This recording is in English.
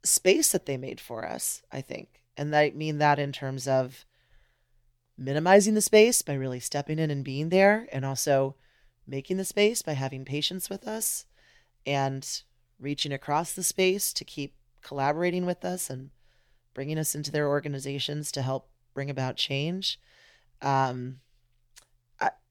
space that they made for us, I think. And I mean that in terms of minimizing the space by really stepping in and being there. And also, making the space by having patience with us and reaching across the space to keep collaborating with us and bringing us into their organizations to help bring about change um, I